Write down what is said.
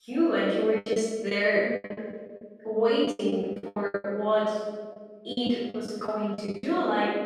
you, and you were just there mm. waiting for what it was going to do, like